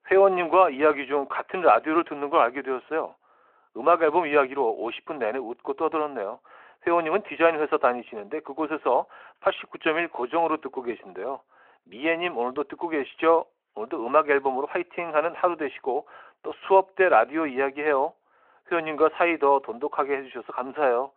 회원님과 이야기 중 같은 라디오를 듣는 걸 알게 되었어요 음악 앨범 이야기로 50분 내내 웃고 떠들었네요 회원님은 디자인 회사 다니시는데 그곳에서 89.1 고정으로 듣고 계신데요 미애님 오늘도 듣고 계시죠? 오늘도 음악 앨범으로 화이팅 하는 하루 되시고, 또 수업 때 라디오 이야기 해요. 회원님과 사이 더 돈독하게 해주셔서 감사해요.